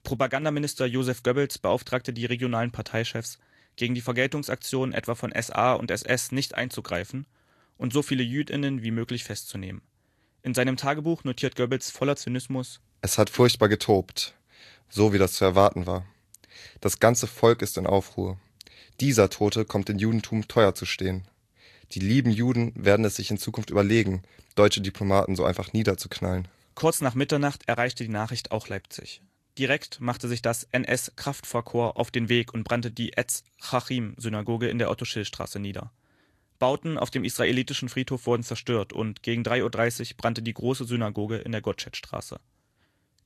Propagandaminister Josef Goebbels beauftragte die regionalen Parteichefs, gegen die Vergeltungsaktionen etwa von SA und SS nicht einzugreifen und so viele Jüdinnen wie möglich festzunehmen. In seinem Tagebuch notiert Goebbels voller Zynismus: Es hat furchtbar getobt. So, wie das zu erwarten war. Das ganze Volk ist in Aufruhr. Dieser Tote kommt dem Judentum teuer zu stehen. Die lieben Juden werden es sich in Zukunft überlegen, deutsche Diplomaten so einfach niederzuknallen. Kurz nach Mitternacht erreichte die Nachricht auch Leipzig. Direkt machte sich das NS-Kraftfahrkorps auf den Weg und brannte die etz chachim synagoge in der Otto-Schill-Straße nieder. Bauten auf dem israelitischen Friedhof wurden zerstört und gegen 3.30 Uhr brannte die große Synagoge in der Gottsched-Straße.